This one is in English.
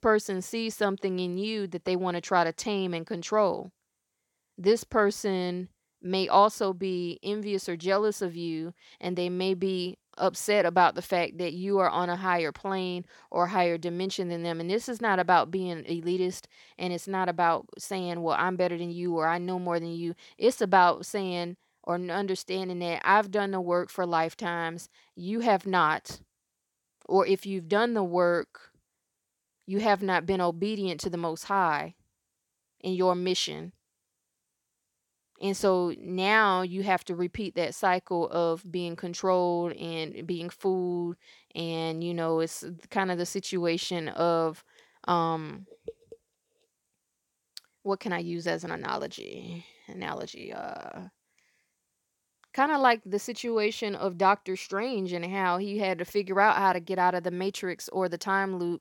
person sees something in you that they want to try to tame and control. This person. May also be envious or jealous of you, and they may be upset about the fact that you are on a higher plane or higher dimension than them. And this is not about being elitist, and it's not about saying, Well, I'm better than you, or I know more than you. It's about saying or understanding that I've done the work for lifetimes, you have not, or if you've done the work, you have not been obedient to the most high in your mission. And so now you have to repeat that cycle of being controlled and being fooled and you know it's kind of the situation of um what can I use as an analogy analogy uh kind of like the situation of Doctor Strange and how he had to figure out how to get out of the matrix or the time